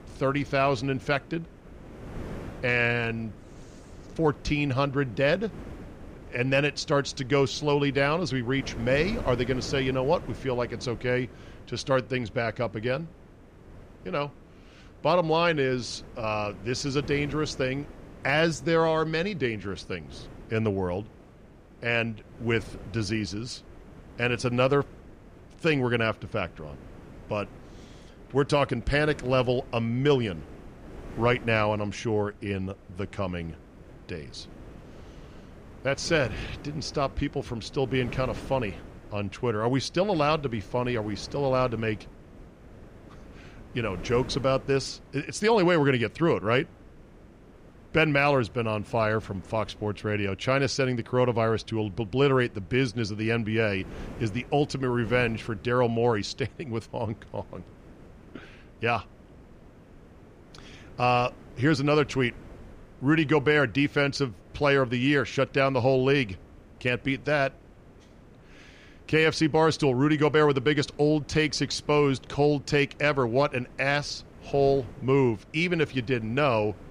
thirty thousand infected and fourteen hundred dead, and then it starts to go slowly down as we reach May. Are they going to say, you know what, we feel like it's okay to start things back up again? You know, bottom line is uh, this is a dangerous thing, as there are many dangerous things in the world. And with diseases. And it's another thing we're going to have to factor on. But we're talking panic level a million right now, and I'm sure in the coming days. That said, didn't stop people from still being kind of funny on Twitter. Are we still allowed to be funny? Are we still allowed to make, you know, jokes about this? It's the only way we're going to get through it, right? Ben Maller's been on fire from Fox Sports Radio. China sending the coronavirus to obliterate the business of the NBA is the ultimate revenge for Daryl Morey standing with Hong Kong. Yeah. Uh, here's another tweet Rudy Gobert, defensive player of the year, shut down the whole league. Can't beat that. KFC Barstool Rudy Gobert with the biggest old takes exposed, cold take ever. What an asshole move. Even if you didn't know,